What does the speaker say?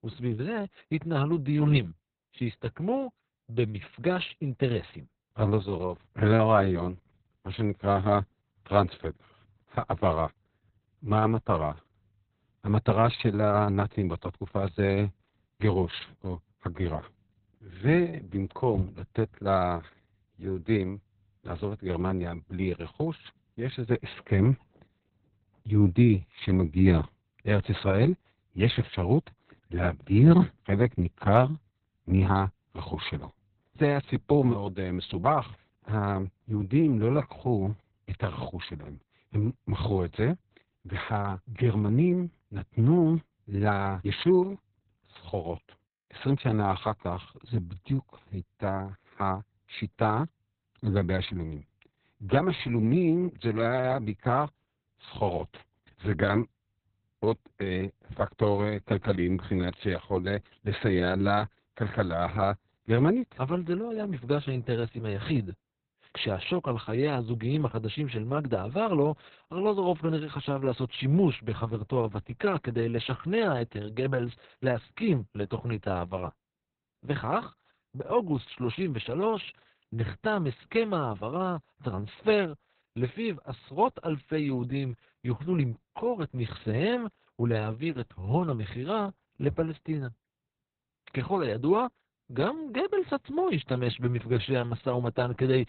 וסביב זה התנהלו דיונים. שהסתכמו במפגש אינטרסים. אלוזורוב, אלא רעיון, מה שנקרא הטרנספל, העברה. מה המטרה? המטרה של הנאצים באותה תקופה זה גירוש או הגירה. ובמקום לתת ליהודים לעזוב את גרמניה בלי רכוש, יש איזה הסכם יהודי שמגיע לארץ ישראל, יש אפשרות להעביר חלק ניכר מהרכוש שלו. זה היה סיפור מאוד uh, מסובך. היהודים לא לקחו את הרכוש שלהם, הם מכרו את זה, והגרמנים נתנו ליישוב סחורות. 20 שנה אחר כך, זו בדיוק הייתה השיטה לגבי השילומים. גם השילומים, זה לא היה בעיקר סחורות. זה גם עוד פקטור כלכלי מבחינת שיכול לסייע ל... הכלכלה הגרמנית. אבל זה לא היה מפגש האינטרסים היחיד. כשהשוק על חייה הזוגיים החדשים של מגדה עבר לו, ארלוזורוב כנראה חשב לעשות שימוש בחברתו הוותיקה כדי לשכנע את הר גבלס להסכים לתוכנית ההעברה. וכך, באוגוסט 33 נחתם הסכם ההעברה, טרנספר, לפיו עשרות אלפי יהודים יוכלו למכור את נכסיהם ולהעביר את הון המכירה לפלסטינה. ככל הידוע, גם גבלס עצמו השתמש במפגשי המשא ומתן כדי